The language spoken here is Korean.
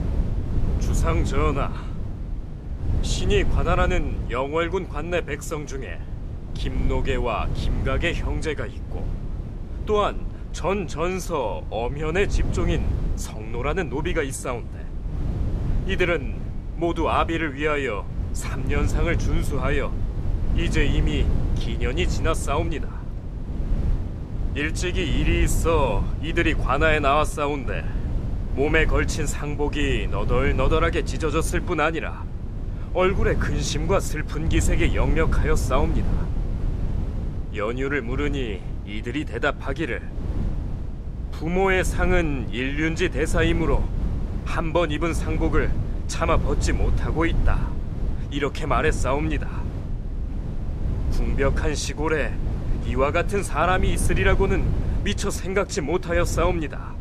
주상 전하 신이 관할하는 영월군 관내 백성 중에 김노계와 김각의 형제가 있고 또한 전 전서 엄현의 집종인 성노라는 노비가 있사온데 이들은 모두 아비를 위하여 3년상을 준수하여 이제 이미 기년이 지났사옵니다 일찍이 일이 있어 이들이 관아에 나와 싸운데 몸에 걸친 상복이 너덜너덜하게 찢어졌을 뿐 아니라 얼굴에 근심과 슬픈 기색에 역력하여 싸웁니다 연유를 물으니 이들이 대답하기를 부모의 상은 일륜지 대사이므로 한번 입은 상복을 차마 벗지 못하고 있다 이렇게 말해 싸웁니다. 궁벽한 시골에 이와 같은 사람이 있으리라고는 미처 생각지 못하여 싸웁니다.